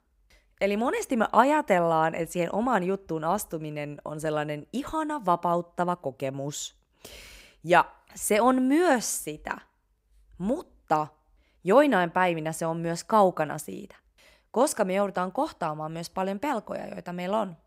Eli monesti me ajatellaan, että siihen omaan juttuun astuminen on sellainen ihana vapauttava kokemus. Ja se on myös sitä, mutta joinain päivinä se on myös kaukana siitä, koska me joudutaan kohtaamaan myös paljon pelkoja, joita meillä on.